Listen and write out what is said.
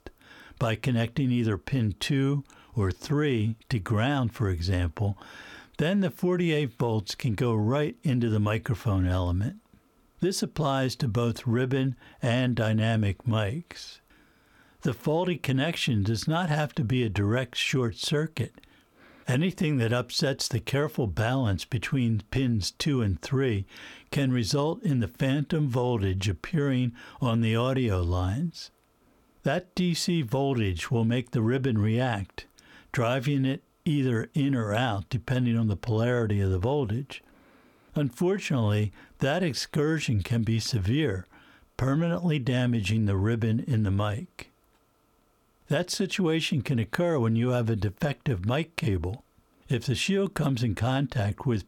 by connecting either pin 2 or 3 to ground, for example, then the 48 volts can go right into the microphone element. This applies to both ribbon and dynamic mics. The faulty connection does not have to be a direct short circuit. Anything that upsets the careful balance between pins 2 and 3 can result in the phantom voltage appearing on the audio lines. That DC voltage will make the ribbon react, driving it. Either in or out, depending on the polarity of the voltage. Unfortunately, that excursion can be severe, permanently damaging the ribbon in the mic. That situation can occur when you have a defective mic cable. If the shield comes in contact with